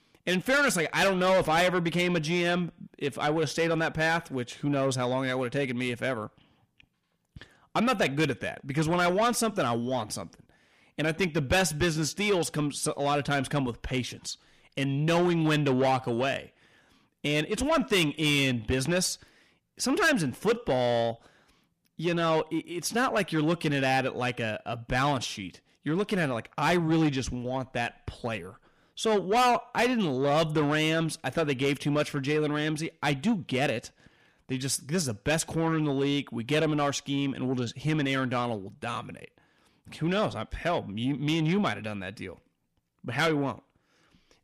And in fairness, like I don't know if I ever became a GM, if I would have stayed on that path, which who knows how long that would have taken me if ever. I'm not that good at that because when I want something, I want something. And I think the best business deals come a lot of times come with patience and knowing when to walk away. And it's one thing in business, sometimes in football, you know, it's not like you're looking at it like a, a balance sheet. You're looking at it like, I really just want that player. So while I didn't love the Rams, I thought they gave too much for Jalen Ramsey. I do get it. They just, this is the best corner in the league. We get him in our scheme, and we'll just, him and Aaron Donald will dominate. Who knows? I'm, hell, me, me and you might have done that deal. But how he won't.